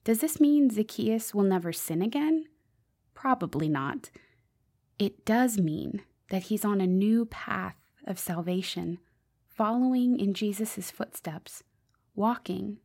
Does this mean Zacchaeus will never sin again? Probably not. It does mean that he's on a new path. Of salvation, following in Jesus' footsteps, walking